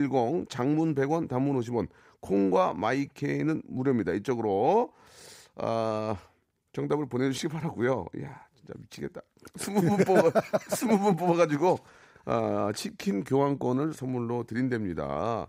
장문 100원, 단문 5 0원 콩과 마이케는 무료입니다. 이쪽으로 아 어, 정답을 보내 주시기 바라고요. 야. 미치겠다. 스무 분 뽑아, 뽑아가지고 어, 치킨 교환권을 선물로 드린답니다.